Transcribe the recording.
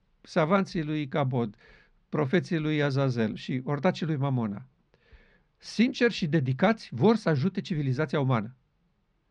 savanții lui Cabod profeții lui Azazel și ortacii lui Mamona, sinceri și dedicați vor să ajute civilizația umană